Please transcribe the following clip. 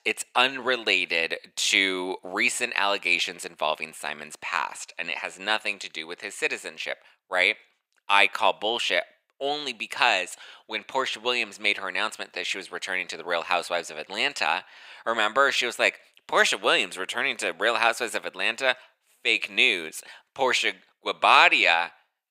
it's unrelated to recent allegations involving Simon's past and it has nothing to do with his citizenship right i call bullshit only because when Portia Williams made her announcement that she was returning to the Real Housewives of Atlanta, remember she was like, Portia Williams returning to Real Housewives of Atlanta, fake news. Portia Guabadia,